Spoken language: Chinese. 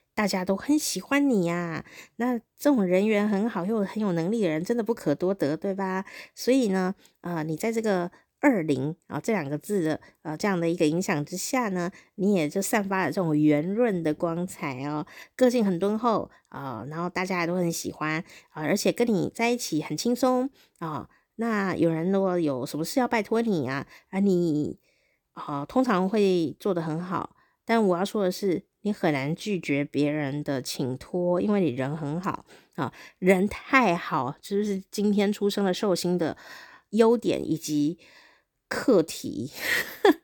大家都很喜欢你呀、啊。那这种人缘很好又很有能力的人，真的不可多得，对吧？所以呢，呃，你在这个二 0,、呃“二零”啊这两个字的呃这样的一个影响之下呢，你也就散发了这种圆润的光彩哦，个性很敦厚啊、呃，然后大家也都很喜欢啊、呃，而且跟你在一起很轻松啊。呃那有人如果有什么事要拜托你啊啊,你啊，你啊通常会做的很好。但我要说的是，你很难拒绝别人的请托，因为你人很好啊，人太好，就是今天出生的寿星的优点以及课题